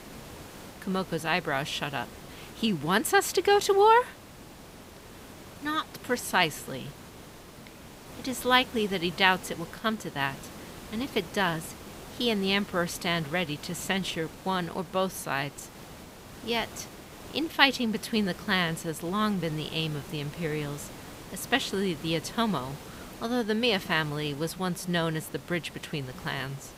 Komoko's eyebrows shut up. He wants us to go to war? Not precisely. It is likely that he doubts it will come to that, and if it does, he and the Emperor stand ready to censure one or both sides. Yet infighting between the clans has long been the aim of the imperials, especially the Atomo, although the Mia family was once known as the bridge between the clans.